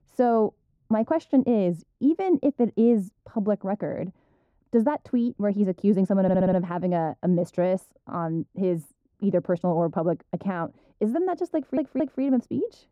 So my question is: even if it is public record, does that tweet where he's accusing someone of having a, a mistress on his either personal or public account, isn't that just like freedom of speech?